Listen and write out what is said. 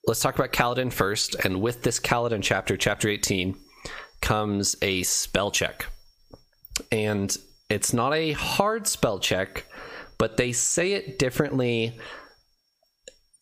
let's talk about Kaladin first. And with this Kaladin chapter, chapter eighteen comes a spell check and it's not a hard spell check but they say it differently